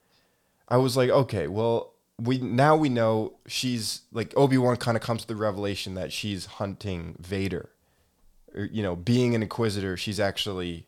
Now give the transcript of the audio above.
i was like okay well we now we know she's like obi-wan kind of comes to the revelation that she's hunting vader you know being an inquisitor she's actually